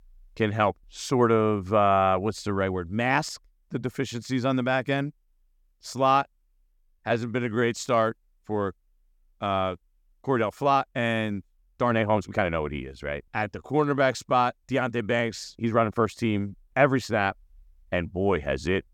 can help sort of uh, what's the right word? Mask the deficiencies on the back end. Slot hasn't been a great start for uh, Cordell Flott and Darnay Holmes. We kind of know what he is, right? At the cornerback spot, Deontay Banks. He's running first team every snap, and boy, has it